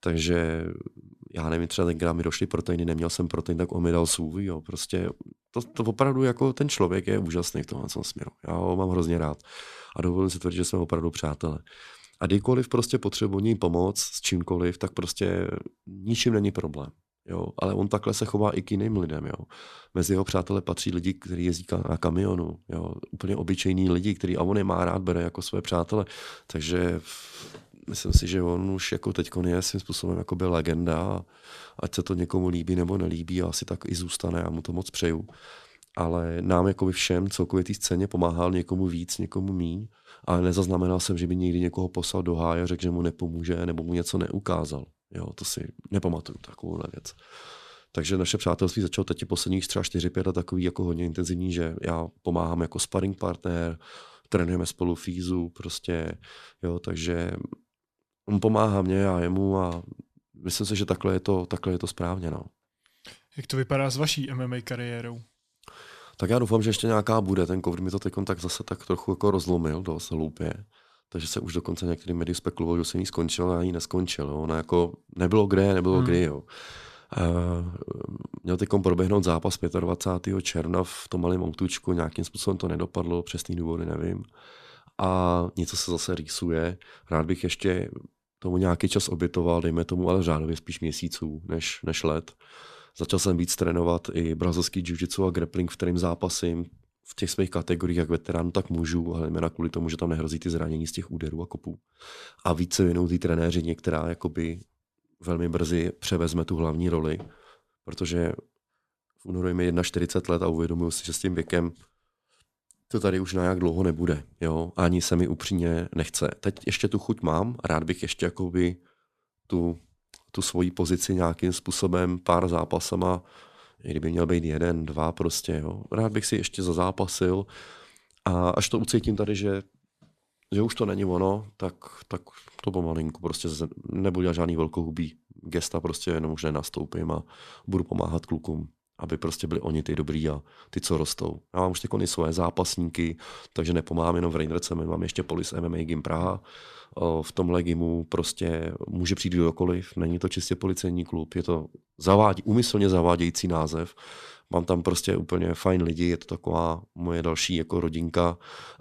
Takže já nevím, třeba ten mi došly proteiny, neměl jsem protein, tak on mi dal svůj. Jo. Prostě to, to, opravdu jako ten člověk je úžasný v tomhle směru. Já ho mám hrozně rád a dovolím si tvrdit, že jsme opravdu přátelé. A kdykoliv prostě potřebuji pomoc s čímkoliv, tak prostě ničím není problém. Jo, ale on takhle se chová i k jiným lidem. Jo. Mezi jeho přátelé patří lidi, kteří jezdí na kamionu. Jo. Úplně obyčejní lidi, který a on je má rád, bere jako své přátelé. Takže myslím si, že on už jako teď je svým způsobem jako legenda, ať se to někomu líbí nebo nelíbí, asi tak i zůstane, já mu to moc přeju. Ale nám jako všem celkově té scéně pomáhal někomu víc, někomu mí. Ale nezaznamenal jsem, že by někdy někoho poslal do háje, řekl, že mu nepomůže, nebo mu něco neukázal. Jo, to si nepamatuju, takovou věc. Takže naše přátelství začalo teď posledních třeba 4, 5 a takový jako hodně intenzivní, že já pomáhám jako sparring partner, trénujeme spolu fízu, prostě, jo, takže on pomáhá mě a jemu a myslím si, že takhle je to, takhle je to správně. No. Jak to vypadá s vaší MMA kariérou? Tak já doufám, že ještě nějaká bude. Ten COVID mi to teď tak zase tak trochu jako rozlomil do hloupě. Takže se už dokonce některý médií spekuloval, že se ní skončil a ani neskončil. Ono jako nebylo kde, nebylo hmm. kde, jo. Uh, měl teď proběhnout zápas 25. června v tom malém Outučku Nějakým způsobem to nedopadlo, přesný důvod, nevím. A něco se zase rýsuje. Rád bych ještě tomu nějaký čas obětoval, dejme tomu, ale řádově spíš měsíců než, než, let. Začal jsem víc trénovat i brazilský jiu a grappling, v kterým zápasím v těch svých kategoriích jak veteránů, tak můžu, ale jména kvůli tomu, že tam nehrozí ty zranění z těch úderů a kopů. A více jenom ty trenéři některá jakoby velmi brzy převezme tu hlavní roli, protože v únoru je 41 let a uvědomuji si, že s tím věkem to tady už na jak dlouho nebude. Jo? Ani se mi upřímně nechce. Teď ještě tu chuť mám, rád bych ještě tu, tu svoji pozici nějakým způsobem pár zápasama, kdyby měl být jeden, dva prostě. Jo? Rád bych si ještě zazápasil a až to ucítím tady, že že už to není ono, tak, tak to pomalinku prostě nebudu dělat žádný velkou hubí. gesta, prostě jenom už nenastoupím a budu pomáhat klukům aby prostě byli oni ty dobrý a ty, co rostou. Já mám už ty kony svoje zápasníky, takže nepomáhám jenom v Reinerce, mám ještě polis MMA Gym Praha. V tom legimu prostě může přijít kdokoliv, není to čistě policejní klub, je to zavádí, umyslně zavádějící název. Mám tam prostě úplně fajn lidi, je to taková moje další jako rodinka